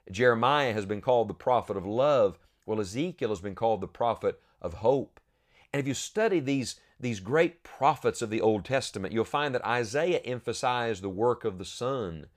Jeremiah has been called the prophet of love. Well, Ezekiel has been called the prophet of hope. And if you study these, these great prophets of the Old Testament, you'll find that Isaiah emphasized the work of the Son,